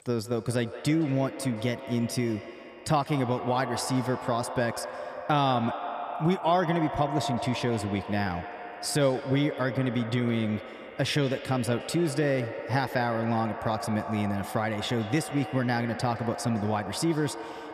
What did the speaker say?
those though, because I do want to get into talking about wide receiver prospects. Um, we are going to be publishing two shows a week now. So we are going to be doing. A show that comes out Tuesday, half hour long approximately, and then a Friday show. This week, we're now going to talk about some of the wide receivers.